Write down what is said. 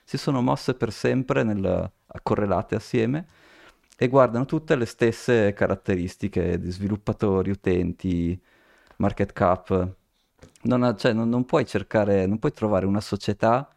si sono mosse per sempre, nel, correlate assieme e Guardano tutte le stesse caratteristiche di sviluppatori, utenti, market cap. Non, ha, cioè, non, non puoi cercare, non puoi trovare una società